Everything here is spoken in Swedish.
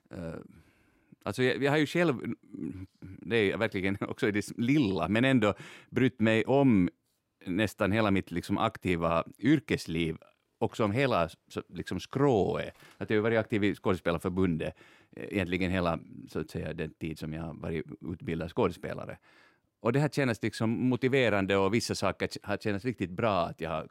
Alltså jag, jag har ju själv, det är verkligen också i det lilla, men ändå, brytt mig om nästan hela mitt liksom aktiva yrkesliv, också om hela så liksom skrået. Att jag har varit aktiv i Skådespelarförbundet egentligen hela så att säga, den tid som jag har varit utbildad skådespelare. Och det har känts liksom motiverande och vissa saker har känts riktigt bra att jag har